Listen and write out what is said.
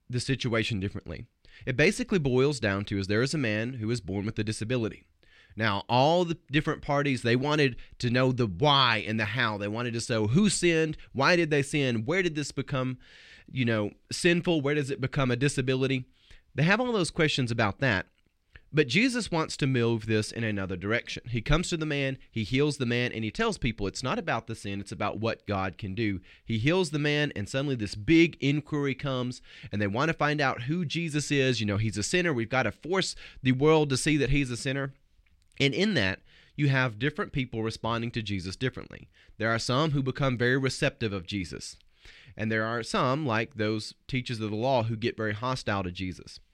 the situation differently. It basically boils down to is there is a man who was born with a disability. Now all the different parties, they wanted to know the why and the how. They wanted to say, who sinned, why did they sin? Where did this become, you know, sinful? Where does it become a disability? They have all those questions about that. But Jesus wants to move this in another direction. He comes to the man, he heals the man, and he tells people it's not about the sin, it's about what God can do. He heals the man, and suddenly this big inquiry comes, and they want to find out who Jesus is. You know, he's a sinner, we've got to force the world to see that he's a sinner. And in that, you have different people responding to Jesus differently. There are some who become very receptive of Jesus. And there are some, like those teachers of the law, who get very hostile to Jesus.